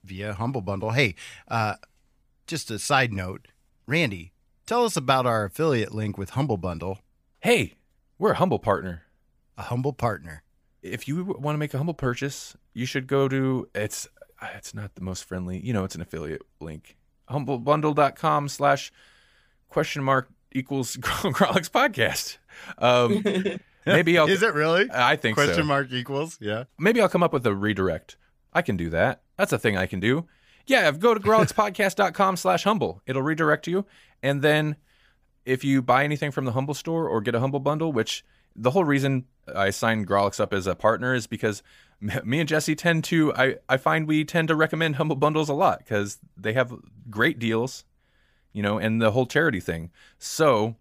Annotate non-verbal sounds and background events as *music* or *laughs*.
via humble bundle. hey, uh, just a side note, randy, tell us about our affiliate link with humble bundle. hey, we're a humble partner. a humble partner if you want to make a humble purchase you should go to it's it's not the most friendly you know it's an affiliate link humblebundle.com slash question mark equals grohllex podcast um, maybe i will *laughs* is it really i think question so. mark equals yeah maybe i'll come up with a redirect i can do that that's a thing i can do yeah go to Podcast.com slash humble it'll redirect to you and then if you buy anything from the humble store or get a humble bundle which the whole reason I signed grolix up as a partner is because me and Jesse tend to, I, I find we tend to recommend Humble Bundles a lot because they have great deals, you know, and the whole charity thing. So